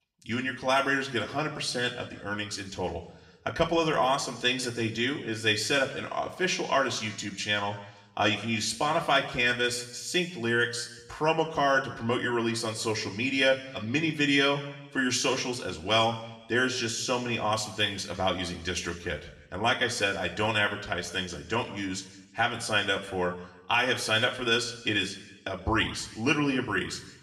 You and your collaborators get 100% of the earnings in total. A couple other awesome things that they do is they set up an official artist YouTube channel. Uh, you can use Spotify Canvas, synced lyrics, promo card to promote your release on social media, a mini video for your socials as well. There's just so many awesome things about using DistroKid. And like I said, I don't advertise things I don't use, haven't signed up for. I have signed up for this. It is a breeze, literally a breeze,